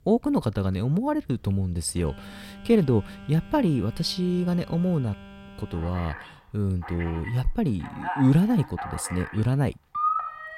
多くの方がね、思われると思うんですよ。けれど、やっぱり私がね、思うなことは、うんと、やっぱり、占いことですね。占い